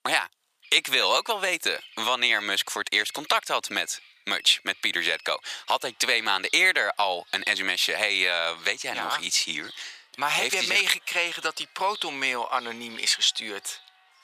Maar ja, ik wil ook wel weten wanneer Musk voor het eerst contact had met Mudge, met Pieter Zetko. Had hij twee maanden eerder al een sms'je, Hey, uh, weet jij ja. nog iets hier? Maar heeft hij, hij zich... meegekregen dat die proto-mail anoniem is gestuurd